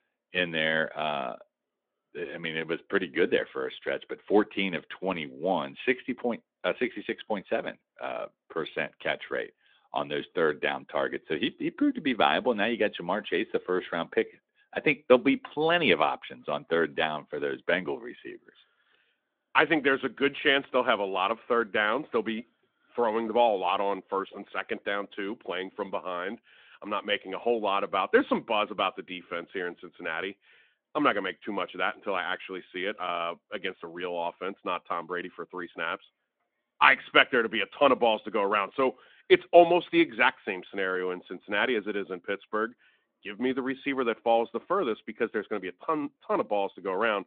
in there, uh, I mean, it was pretty good there for a stretch, but 14 of 21, 66.7% uh, uh, catch rate on those third down targets. So he, he proved to be viable. Now you got Jamar Chase, the first round pick i think there'll be plenty of options on third down for those bengal receivers i think there's a good chance they'll have a lot of third downs they'll be throwing the ball a lot on first and second down too playing from behind i'm not making a whole lot about there's some buzz about the defense here in cincinnati i'm not going to make too much of that until i actually see it uh, against a real offense not tom brady for three snaps i expect there to be a ton of balls to go around so it's almost the exact same scenario in cincinnati as it is in pittsburgh give me the receiver that falls the furthest because there's going to be a ton, ton of balls to go around